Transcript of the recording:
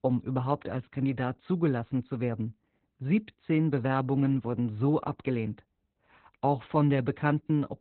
um überhaupt als Kandidat zugelassen zu werden. 17 Bewerbungen wurden so abgelehnt. Auch von der bekannten